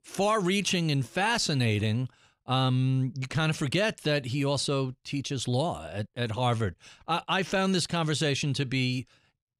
far-reaching and fascinating. Um, you kind of forget that he also teaches law at, at Harvard. I, I found this conversation to be